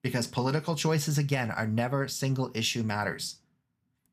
because political choices again are never single issue matters.